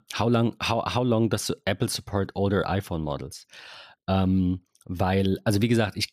how long, how, how long does Apple support older iPhone models? Ähm, weil, also wie gesagt, ich